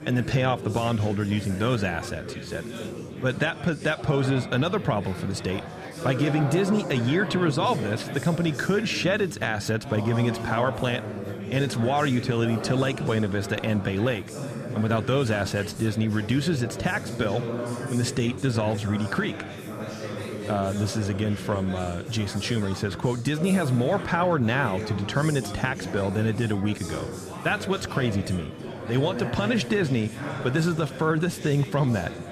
and then pay off the bondholders using those assets. He said, but that po- that poses another problem for the state. By giving Disney a year to resolve this, the company could shed its assets by giving its power plant and its water utility to Lake Buena Vista and Bay Lake. And without those assets, Disney reduces its tax bill when the state dissolves Reedy Creek. Uh, this is again from uh, jason schumer he says quote disney has more power now to determine its tax bill than it did a week ago that's what's crazy to me they want to punish disney but this is the furthest thing from that